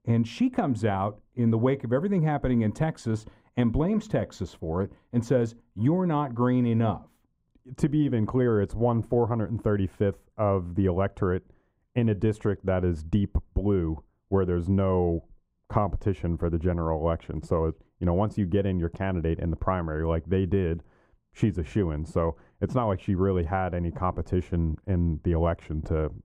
and she comes out in the wake of everything happening in texas and blames texas for it and says you're not green enough to be even clearer it's one 435th of the electorate in a district that is deep blue where there's no competition for the general election so it, you know once you get in your candidate in the primary like they did She's a shoe in. So it's not like she really had any competition in the election to,